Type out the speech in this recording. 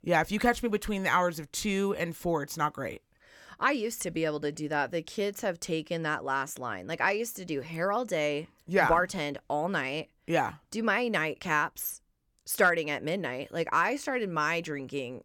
yeah if you catch me between the hours of two and four it's not great i used to be able to do that the kids have taken that last line like i used to do hair all day yeah bartend all night yeah do my nightcaps starting at midnight like i started my drinking